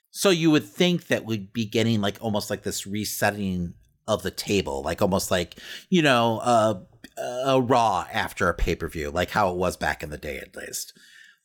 so you would think that we'd be getting like almost like this resetting of the table like almost like you know uh, a raw after a pay per view like how it was back in the day at least